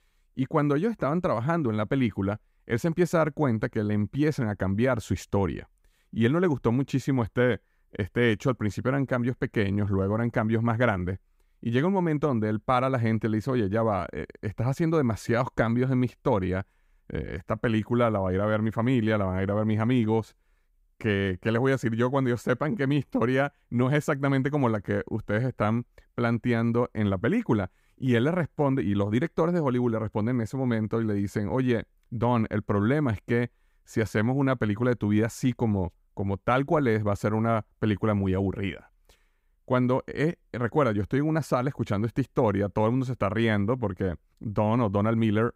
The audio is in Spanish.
Y cuando ellos estaban trabajando en la película, él se empieza a dar cuenta que le empiezan a cambiar su historia. Y él no le gustó muchísimo este este hecho. Al principio eran cambios pequeños, luego eran cambios más grandes. Y llega un momento donde él para a la gente y le dice, oye, ya va, estás haciendo demasiados cambios en mi historia, esta película la va a ir a ver mi familia, la van a ir a ver mis amigos, ¿Qué, ¿qué les voy a decir yo cuando ellos sepan que mi historia no es exactamente como la que ustedes están planteando en la película. Y él le responde, y los directores de Hollywood le responden en ese momento y le dicen, oye, Don, el problema es que si hacemos una película de tu vida así como, como tal cual es, va a ser una película muy aburrida. Cuando, es, recuerda, yo estoy en una sala escuchando esta historia, todo el mundo se está riendo porque Don o Donald Miller